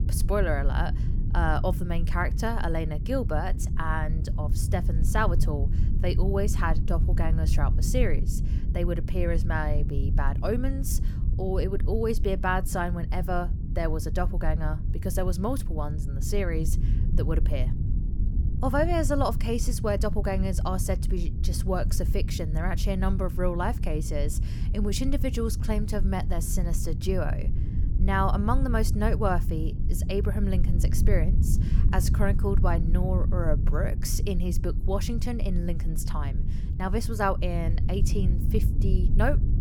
alert. Uh, of the main character elena gilbert and of stefan salvatore they always had doppelgangers throughout the series they would appear as maybe bad omens or it would always be a bad sign whenever there was a doppelganger because there was multiple ones in the series that would appear although there's a lot of cases where doppelgangers are said to be just works of fiction there are actually a number of real-life cases in which individuals claim to have met their sinister duo now, among the most noteworthy is Abraham Lincoln's experience, as chronicled by Nora Brooks in his book Washington in Lincoln's Time. Now, this was out in 1850, no, nope,